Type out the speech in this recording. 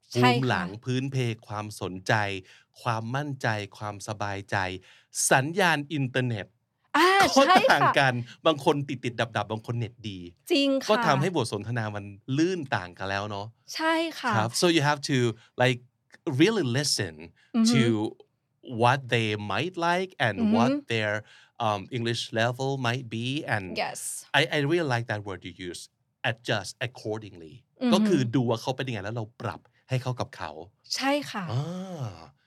ปูหล oh, right ังพื้นเพกความสนใจความมั่นใจความสบายใจสัญญาณอินเทอร์เน็ตค่กนต่างกันบางคนติดๆดับดบางคนเน็ตดีจริงก็ทำให้บทสนทนามันลื่นต่างกันแล้วเนาะใช่ค่ะ So you have to like really listen mm-hmm. to what they might like and mm-hmm. what their um, English level might be and yes I I really like that word you use adjust accordingly ก็คือดูว่าเขาเป็นยังไงแล้วเราปรับให้เเขขาากับใช่ค่ะ